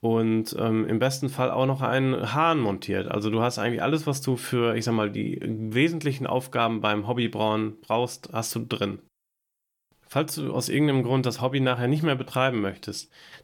und ähm, im besten Fall auch noch einen Hahn montiert. Also, du hast eigentlich alles, was du für ich sag mal, die wesentlichen Aufgaben beim Hobbybrauen brauchst, hast du drin. Falls du aus irgendeinem Grund das Hobby nachher nicht mehr betreiben möchtest,